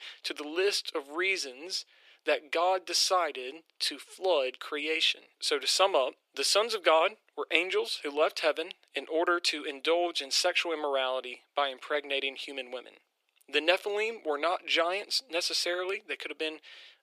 to the list of reasons that God decided to flood creation. So, to sum up, the sons of God were angels who left heaven in order to indulge in sexual immorality by impregnating human women. The Nephilim were not giants necessarily. They could have been